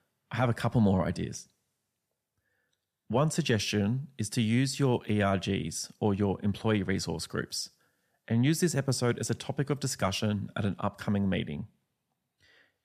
I have a couple more ideas. One suggestion is to use your ERGs or your employee resource groups and use this episode as a topic of discussion at an upcoming meeting.